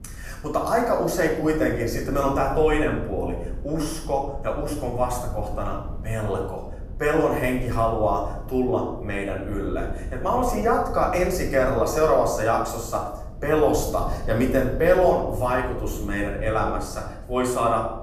Mutta aika usein kuitenkin sitten meillä on tämä toinen puoli, usko ja uskon vastakohtana pelko. Pelon henki haluaa tulla meidän ylle. Ja että mä haluaisin jatkaa ensi kerralla seuraavassa jaksossa pelosta ja miten pelon vaikutus meidän elämässä voi saada